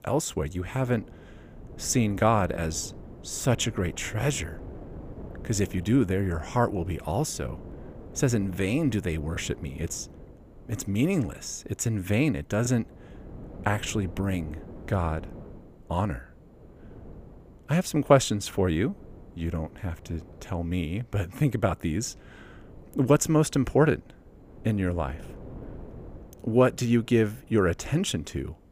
elsewhere. You haven't seen God as such a great treasure. Because if you do, there your heart will be also says in vain do they worship me it's it's meaningless it's in vain it doesn't actually bring god honor i have some questions for you you don't have to tell me but think about these what's most important in your life what do you give your attention to